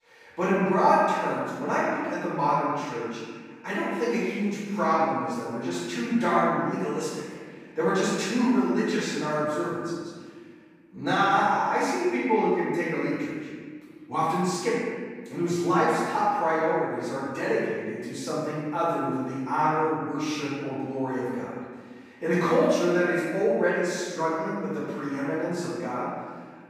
But in broad terms, when I look at the modern church, I don't think a huge problem is that we're just too darn legalistic, that we're just too religious in our observances. Nah, I see people who can take or leave church. Who often skip it, and whose life's top priorities are dedicated to something other than the honor, worship, or glory of God. In a culture that is already struggling with the preeminence of God,